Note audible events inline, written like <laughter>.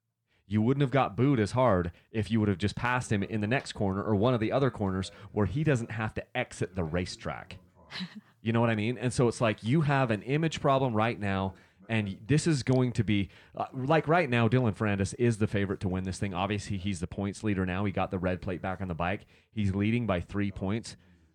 You wouldn't have got booed as hard if you would have just passed him in the next corner or one of the other corners where he doesn't have to exit the racetrack. <laughs> you know what I mean? And so it's like you have an image problem right now. And this is going to be uh, like right now, Dylan Ferrandes is the favorite to win this thing. Obviously, he's the points leader now. He got the red plate back on the bike, he's leading by three points.